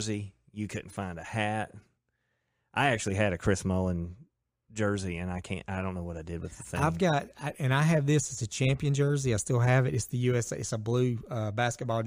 You couldn't find a hat. I actually had a Chris Mullen jersey, and I can't – I don't know what I did with the thing. I've got – and I have this. It's a champion jersey. I still have it. It's the USA – it's a blue uh, basketball